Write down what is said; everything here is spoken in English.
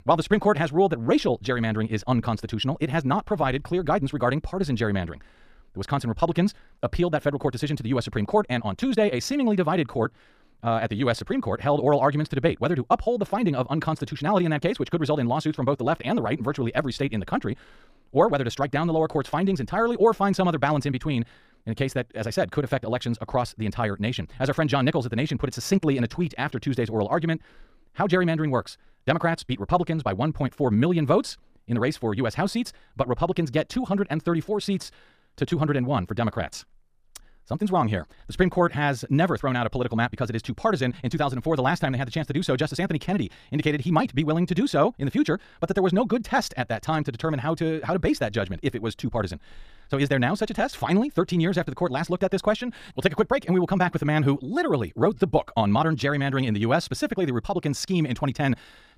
While the Supreme Court has ruled that racial gerrymandering is unconstitutional, it has not provided clear guidance regarding partisan gerrymandering. The Wisconsin Republicans appealed that federal court decision to the U.S. Supreme Court, and on Tuesday, a seemingly divided court. Uh, at the U.S. Supreme Court held oral arguments to debate whether to uphold the finding of unconstitutionality in that case, which could result in lawsuits from both the left and the right in virtually every state in the country, or whether to strike down the lower court's findings entirely or find some other balance in between in a case that, as I said, could affect elections across the entire nation. As our friend John Nichols at The Nation put it succinctly in a tweet after Tuesday's oral argument, how gerrymandering works. Democrats beat Republicans by 1.4 million votes in the race for U.S. House seats, but Republicans get 234 seats to 201 for Democrats. Something's wrong here. The Supreme Court has never thrown out a political map because it is too partisan. In 2004, the last time they had the chance to do so, Justice Anthony Kennedy indicated he might be willing to do so in the future, but that there was no good test at that time to determine how to how to base that judgment if it was too partisan so is there now such a test finally 13 years after the court last looked at this question we'll take a quick break and we will come back with a man who literally wrote the book on modern gerrymandering in the u.s specifically the republican scheme in 2010